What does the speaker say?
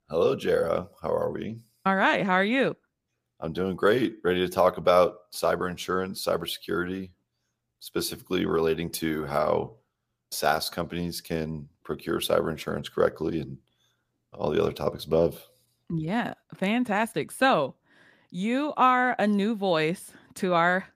Hello, Jara. How are we? All right. How are you? I'm doing great. Ready to talk about cyber insurance, cybersecurity, specifically relating to how SaaS companies can procure cyber insurance correctly and all the other topics above. Yeah. Fantastic. So you are a new voice to our